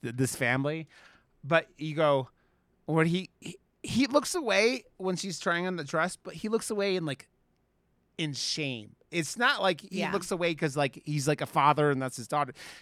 this family, but you go what he. he he looks away when she's trying on the dress but he looks away in like in shame it's not like he yeah. looks away because like he's like a father and that's his daughter